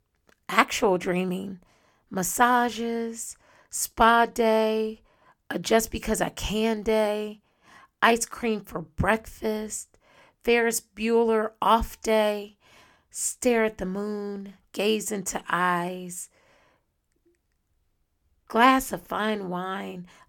actual dreaming, massages, spa day, a just because I can day, ice cream for breakfast, Ferris Bueller off day, stare at the moon, gaze into eyes. Glass of fine wine,